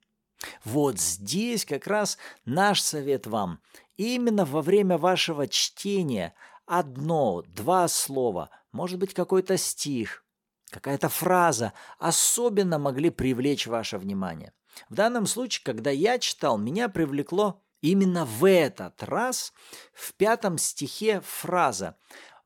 Вот здесь как раз наш совет вам: именно во время вашего чтения одно, два слова, может быть, какой-то стих, какая-то фраза особенно могли привлечь ваше внимание. В данном случае, когда я читал, меня привлекло именно в этот раз в пятом стихе фраза